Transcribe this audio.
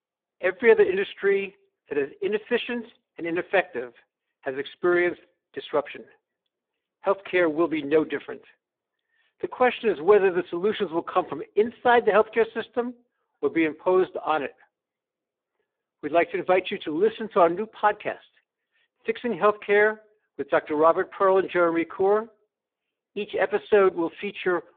Every other industry that is inefficient and ineffective has experienced disruption. Healthcare will be no different. The question is whether the solutions will come from inside the healthcare system. Or be imposed on it. We'd like to invite you to listen to our new podcast, Fixing Healthcare with Dr. Robert Pearl and Jeremy Kaur. Each episode will feature